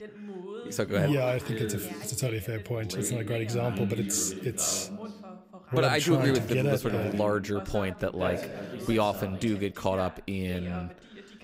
so go ahead. Yeah, I think it's a it's a totally fair point. It's not a great example, but it's it's. What but I'm I do agree with the sort there. of larger point that like we often do get caught up in